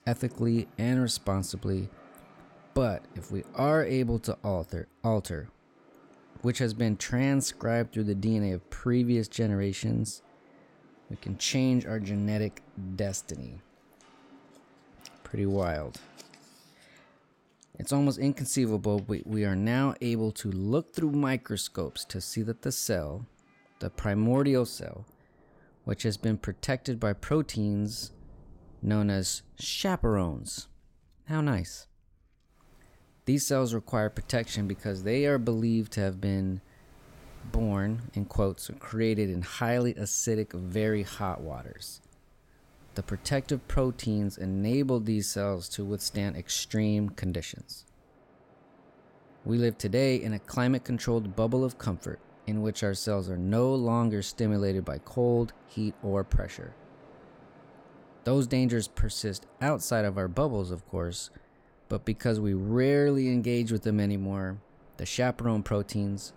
ethically and responsibly but if we are able to alter alter which has been transcribed through the dna of previous generations we can change our genetic destiny pretty wild it's almost inconceivable but we are now able to look through microscopes to see that the cell the primordial cell which has been protected by proteins known as chaperones how nice these cells require protection because they are believed to have been born in quotes created in highly acidic very hot waters the protective proteins enable these cells to withstand extreme conditions. We live today in a climate-controlled bubble of comfort in which our cells are no longer stimulated by cold, heat, or pressure. Those dangers persist outside of our bubbles, of course, but because we rarely engage with them anymore, the chaperone proteins